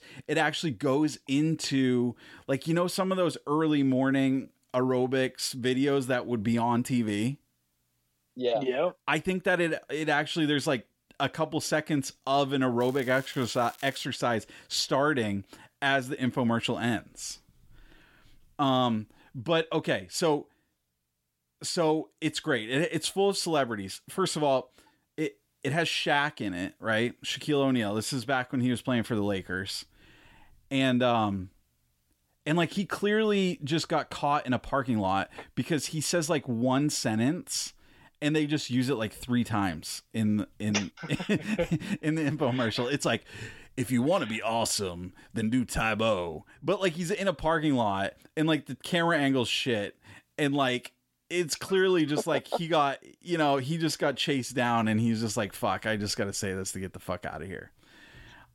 it actually goes into like you know some of those early morning aerobics videos that would be on TV. Yeah. Yeah. I think that it it actually there's like a couple seconds of an aerobic exercise exercise starting as the infomercial ends um but okay so so it's great it's full of celebrities first of all it it has Shaq in it right Shaquille O'Neal this is back when he was playing for the Lakers and um and like he clearly just got caught in a parking lot because he says like one sentence and they just use it like three times in in in, in the infomercial. It's like if you want to be awesome, then do Tybo. But like he's in a parking lot, and like the camera angles shit, and like it's clearly just like he got you know he just got chased down, and he's just like fuck. I just got to say this to get the fuck out of here.